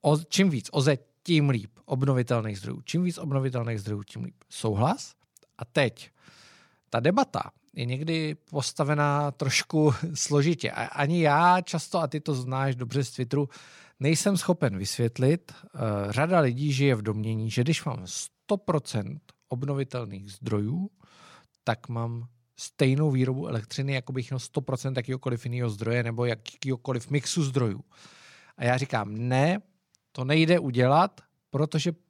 O, čím víc, oze tím líp obnovitelných zdrojů. Čím víc obnovitelných zdrojů, tím líp souhlas. A teď ta debata, je někdy postavená trošku složitě. ani já často, a ty to znáš dobře z Twitteru, nejsem schopen vysvětlit. Řada lidí žije v domnění, že když mám 100% obnovitelných zdrojů, tak mám stejnou výrobu elektřiny, jako bych měl 100% jakýkoliv jiného zdroje nebo jakýkoliv mixu zdrojů. A já říkám, ne, to nejde udělat, protože